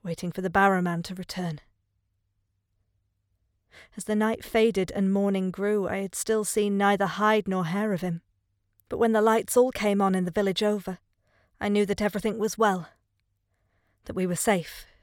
Waiting for the barrowman to return. As the night faded and morning grew, I had still seen neither hide nor hair of him. But when the lights all came on in the village over, I knew that everything was well, that we were safe